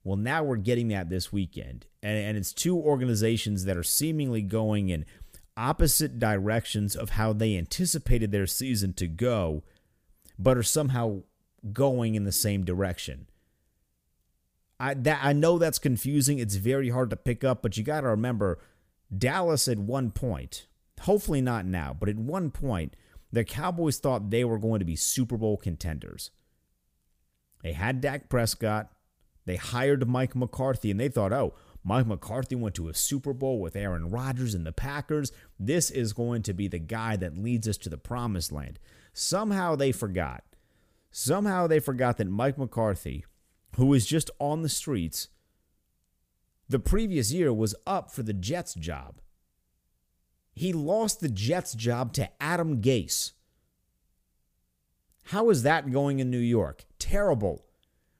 Well, now we're getting that this weekend. And it's two organizations that are seemingly going in opposite directions of how they anticipated their season to go, but are somehow going in the same direction. I that I know that's confusing. It's very hard to pick up, but you gotta remember Dallas at one point, hopefully not now, but at one point, the Cowboys thought they were going to be Super Bowl contenders. They had Dak Prescott. They hired Mike McCarthy and they thought, oh, Mike McCarthy went to a Super Bowl with Aaron Rodgers and the Packers. This is going to be the guy that leads us to the promised land. Somehow they forgot. Somehow they forgot that Mike McCarthy, who was just on the streets the previous year, was up for the Jets job. He lost the Jets job to Adam Gase. How is that going in New York? Terrible.